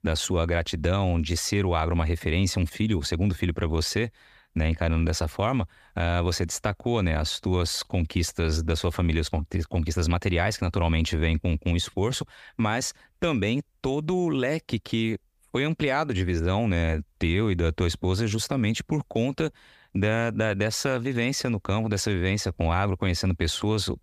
da sua gratidão de ser o Agro uma referência, um filho, o um segundo filho para você. Né, encarando dessa forma, uh, você destacou né, as tuas conquistas da sua família, as conquistas materiais que naturalmente vêm com, com esforço, mas também todo o leque que foi ampliado a divisão, né? Teu e da tua esposa, justamente por conta da, da, dessa vivência no campo, dessa vivência com o agro, conhecendo pessoas,